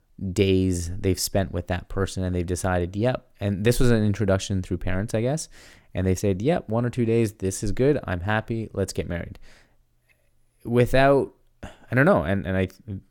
days they've spent with that person and they've decided, yep. And this was an introduction through parents, I guess. And they said, yep, yeah, one or two days. This is good. I'm happy. Let's get married. Without I don't know, and and